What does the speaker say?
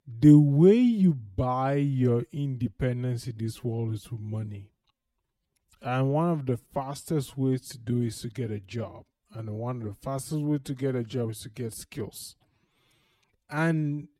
way you buy your independence in this world is with money. And one of the fastest ways to do it is to get a job. And one of the fastest ways to get a job is to get skills. And